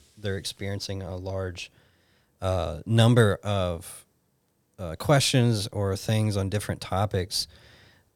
they're experiencing a large uh number of uh questions or things on different topics